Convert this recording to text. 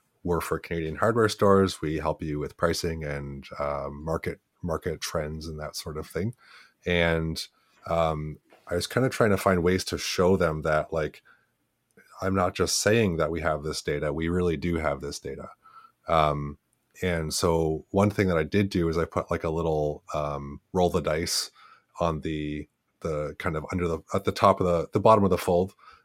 we're for Canadian hardware stores. We help you with pricing and um, market market trends and that sort of thing. And um, I was kind of trying to find ways to show them that, like, I'm not just saying that we have this data. We really do have this data. Um, and so, one thing that I did do is I put like a little um, roll the dice on the the kind of under the at the top of the the bottom of the fold uh,